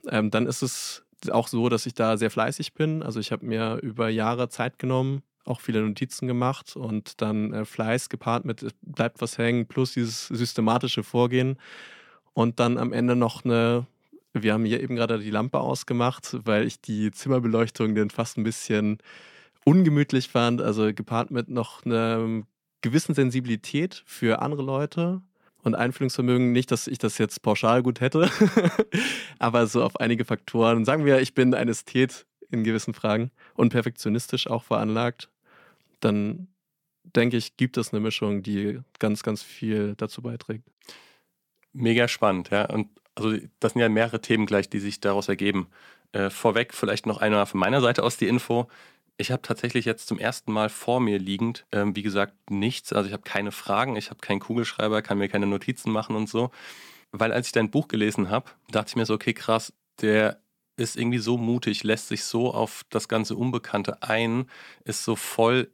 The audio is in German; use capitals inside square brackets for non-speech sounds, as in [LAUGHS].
Ähm, dann ist es auch so, dass ich da sehr fleißig bin. Also ich habe mir über Jahre Zeit genommen, auch viele Notizen gemacht und dann äh, Fleiß gepaart mit, bleibt was hängen, plus dieses systematische Vorgehen. Und dann am Ende noch eine, wir haben hier eben gerade die Lampe ausgemacht, weil ich die Zimmerbeleuchtung dann fast ein bisschen ungemütlich fand. Also gepaart mit noch eine... Gewissen Sensibilität für andere Leute und Einfühlungsvermögen. Nicht, dass ich das jetzt pauschal gut hätte, [LAUGHS] aber so auf einige Faktoren. Sagen wir, ich bin ein Ästhet in gewissen Fragen und perfektionistisch auch veranlagt. Dann denke ich, gibt es eine Mischung, die ganz, ganz viel dazu beiträgt. Mega spannend, ja. Und also, das sind ja mehrere Themen gleich, die sich daraus ergeben. Äh, vorweg vielleicht noch einer von meiner Seite aus die Info. Ich habe tatsächlich jetzt zum ersten Mal vor mir liegend, ähm, wie gesagt, nichts. Also ich habe keine Fragen, ich habe keinen Kugelschreiber, kann mir keine Notizen machen und so. Weil als ich dein Buch gelesen habe, dachte ich mir so, okay, krass, der ist irgendwie so mutig, lässt sich so auf das ganze Unbekannte ein, ist so voll